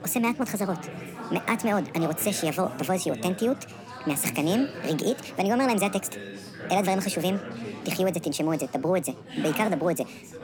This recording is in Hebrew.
עושה מעט מאוד חזרות. מעט מאוד. אני רוצה שיבוא, תבוא איזושהי אותנטיות מהשחקנים, רגעית, ואני אומר להם, זה הטקסט. אלה הדברים החשובים, תחיו את זה, תנשמו את זה, דברו את זה. בעיקר דברו את זה.